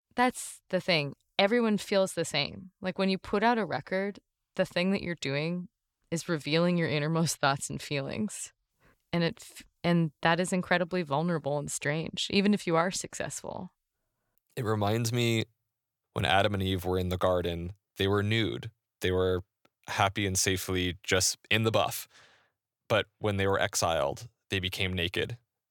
that's the thing everyone feels the same like when you put out a record the thing that you're doing is revealing your innermost thoughts and feelings and it f- and that is incredibly vulnerable and strange even if you are successful it reminds me when adam and eve were in the garden they were nude they were Happy and safely, just in the buff. But when they were exiled, they became naked